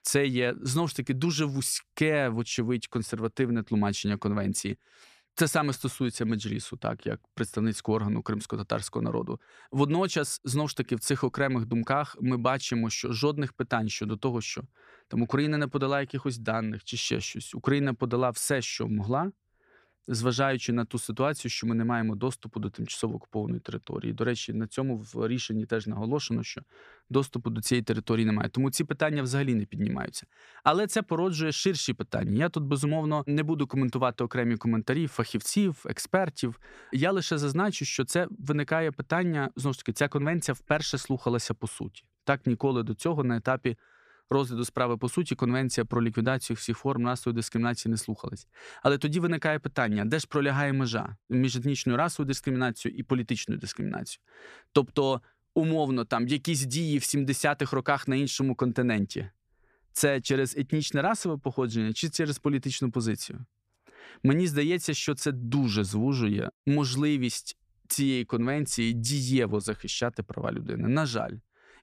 це є знову ж таки дуже вузьке, вочевидь, консервативне тлумачення Конвенції. Це саме стосується меджлісу, так як представницького органу кримсько татарського народу. Водночас, знову ж таки, в цих окремих думках ми бачимо, що жодних питань щодо того, що там Україна не подала якихось даних чи ще щось, Україна подала все, що могла. Зважаючи на ту ситуацію, що ми не маємо доступу до тимчасово окупованої території. До речі, на цьому в рішенні теж наголошено, що доступу до цієї території немає, тому ці питання взагалі не піднімаються, але це породжує ширші питання. Я тут безумовно не буду коментувати окремі коментарі фахівців експертів. Я лише зазначу, що це виникає питання знов ж таки. Ця конвенція вперше слухалася по суті. Так ніколи до цього на етапі. Розгляду справи по суті, конвенція про ліквідацію всіх форм расової дискримінації не слухалась. Але тоді виникає питання, де ж пролягає межа між етнічною расовою дискримінацією і політичною дискримінацією. Тобто, умовно, там якісь дії в 70-х роках на іншому континенті це через етнічне расове походження чи через політичну позицію? Мені здається, що це дуже звужує можливість цієї конвенції дієво захищати права людини. На жаль.